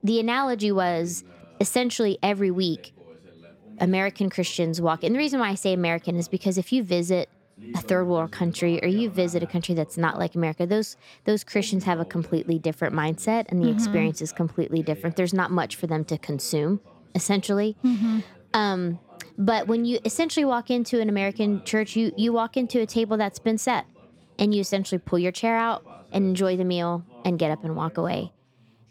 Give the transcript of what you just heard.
the analogy was essentially every week, American Christians walk. And the reason why I say American is because if you visit a third world country or you visit a country that's not like America, those those Christians have a completely different mindset, and the mm-hmm. experience is completely different. There's not much for them to consume, essentially. Mm-hmm. Um, but when you essentially walk into an American church, you you walk into a table that's been set. And you essentially pull your chair out and enjoy the meal and get up and walk away.